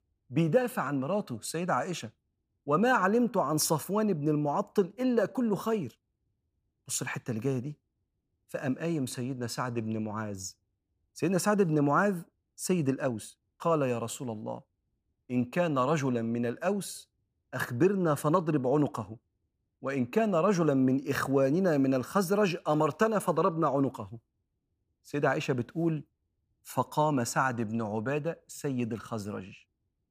بيدافع عن مراته السيدة عائشة وما علمت عن صفوان بن المعطل الا كل خير. بص الحته اللي دي فقام سيدنا سعد بن معاذ. سيدنا سعد بن معاذ سيد الاوس قال يا رسول الله ان كان رجلا من الاوس اخبرنا فنضرب عنقه وان كان رجلا من اخواننا من الخزرج امرتنا فضربنا عنقه. سيده عائشه بتقول فقام سعد بن عباده سيد الخزرج.